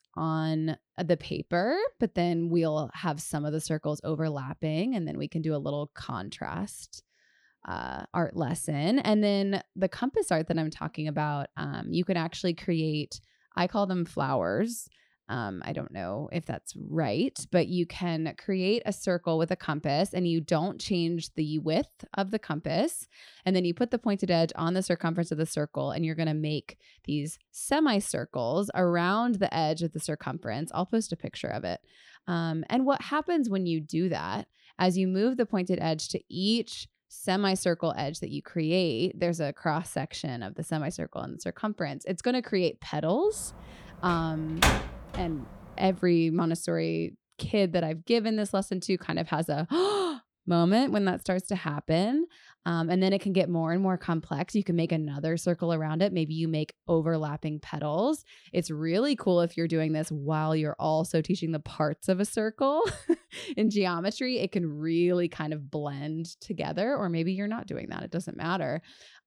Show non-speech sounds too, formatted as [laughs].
on the paper, but then we'll have some of the circles overlapping, and then we can do a little contrast. Uh, art lesson. And then the compass art that I'm talking about, um, you can actually create, I call them flowers. Um, I don't know if that's right, but you can create a circle with a compass and you don't change the width of the compass. And then you put the pointed edge on the circumference of the circle and you're going to make these semicircles around the edge of the circumference. I'll post a picture of it. Um, and what happens when you do that, as you move the pointed edge to each semicircle edge that you create, there's a cross section of the semicircle and the circumference. It's going to create petals. Um and every Montessori kid that I've given this lesson to kind of has a [gasps] moment when that starts to happen um, and then it can get more and more complex you can make another circle around it maybe you make overlapping petals it's really cool if you're doing this while you're also teaching the parts of a circle [laughs] in geometry it can really kind of blend together or maybe you're not doing that it doesn't matter